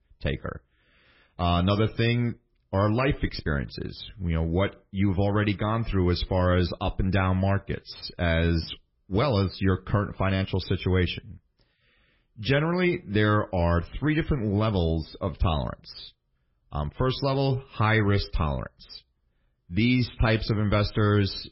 taker. Uh, another thing. Are life experiences, you know what you've already gone through as far as up and down markets, as well as your current financial situation. Generally, there are three different levels of tolerance. Um, first level, high risk tolerance. These types of investors